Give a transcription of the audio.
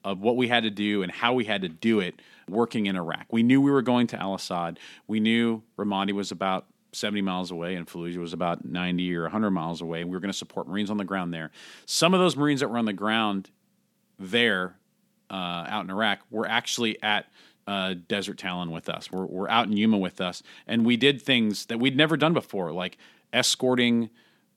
of what we had to do and how we had to do it working in iraq. we knew we were going to al-assad. we knew ramadi was about 70 miles away and fallujah was about 90 or 100 miles away. we were going to support marines on the ground there. some of those marines that were on the ground there uh, out in iraq were actually at uh, desert talon with us. We're, we're out in yuma with us. and we did things that we'd never done before, like escorting